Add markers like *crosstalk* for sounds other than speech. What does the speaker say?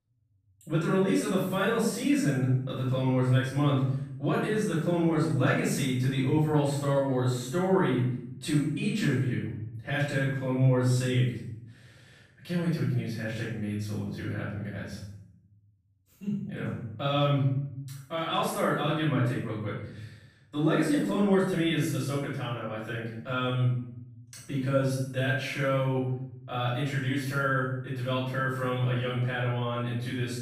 with the release of the final season of the Clone Wars next month, what is the Clone Wars legacy to the overall Star Wars story to each of you? Hashtag Clone Wars Saved. I can't wait till we can use hashtag made solo to happen, guys. *laughs* you know? Um I'll start. I'll give my take real quick. The legacy of Clone Wars to me is Ahsoka Tano, I think. Um because that show uh, introduced her, it developed her from a young Padawan into this